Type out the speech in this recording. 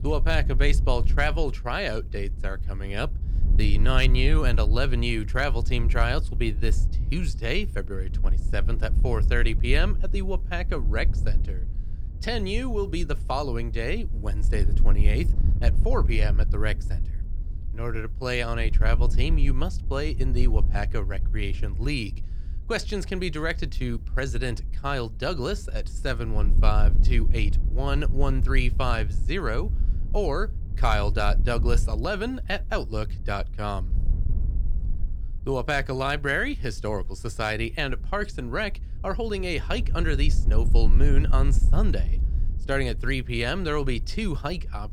Wapaka baseball travel tryout dates are coming up. The 9U and 11U travel team tryouts will be this Tuesday, February 27th, at 4:30 p.m. at the Wapaka Rec Center. 10U will be the following day, Wednesday, the 28th, at 4 p.m. at the Rec Center. In order to play on a travel team, you must play in the Wapaka Recreation League. Questions can be directed to President Kyle Douglas at 715 281 1350 or kyle.douglas11 at outlook.com. The Wapaka Library, Historical Society, and Parks and Rec are holding a hike under the snowfall moon on Sunday. Starting at 3 p.m., there will be two hike